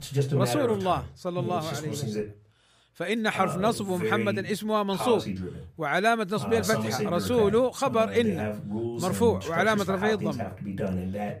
رسول الله صلى الله عليه وسلم. فإن حرف نصب محمدا اسمها منصوب وعلامه نصبها الفتحه، رسول خبر إن. مرفوع وعلامه رفعه الضمه